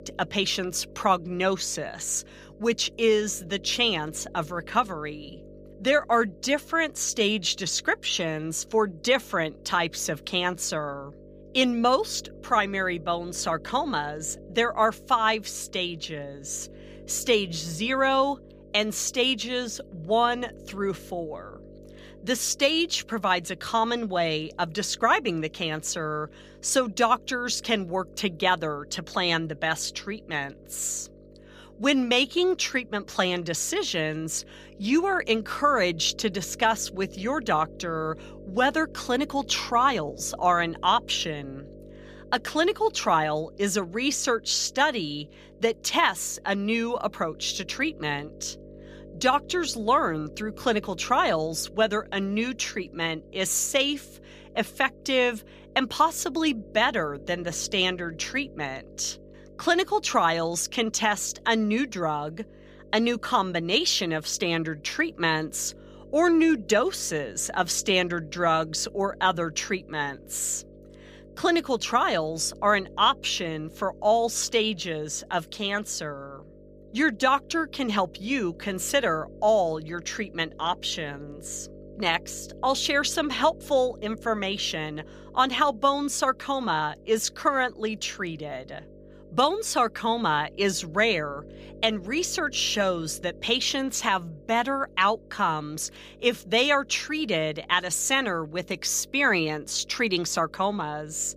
a patient's prognosis, which is the chance of recovery. There are different stage descriptions for different types of cancer. In most primary bone sarcomas, there are five stages stage 0 and stages 1 through 4. The stage provides a common way of describing the cancer so doctors can work together to plan the best treatments. When making treatment plan decisions, you are encouraged to discuss with your doctor whether clinical trials are an option. A clinical trial is a research study that tests a new approach to treatment. Doctors learn through clinical trials whether a new treatment is safe, effective, and possibly better than the standard treatment. Clinical trials can test a new drug, a new combination of standard treatments, or new doses of standard drugs or other treatments. Clinical trials are an option for all stages of cancer. Your doctor can help you consider all your treatment options. Next, I'll share some helpful information on how bone sarcoma is currently treated. Bone sarcoma is rare, and research shows that patients have better outcomes if they are treated at a center with experience treating sarcomas.